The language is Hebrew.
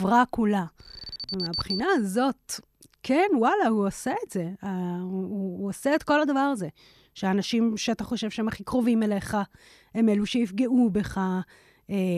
כולה. ומהבחינה הזאת... כן, וואלה, הוא עושה את זה. הוא, הוא עושה את כל הדבר הזה. שאנשים שאתה חושב שהם הכי קרובים אליך, הם אלו שיפגעו בך,